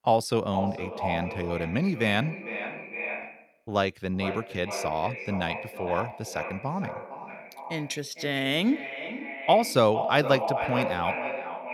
Also, owned a tan Toyota minivan like the neighbor kid saw the night before the second bombing. Interesting. Also, I'd like to point out